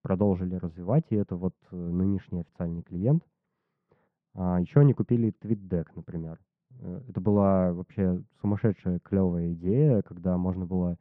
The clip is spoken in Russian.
продолжили развивать. И это вот нынешний официальный клиент. А еще они купили твитдек, например. Это была вообще сумасшедшая клевая идея, когда можно было